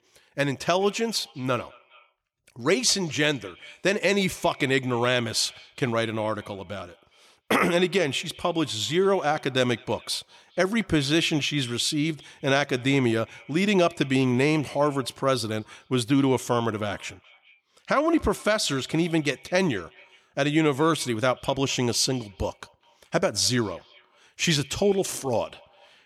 and intelligence, no, no. Race and gender, then any fucking ignoramus can write an article about it. and again, she's published zero academic books. Every position she's received in academia leading up to being named Harvard's president was due to affirmative action. How many professors can even get tenure at a university without publishing a single book? How about zero? She's a total fraud.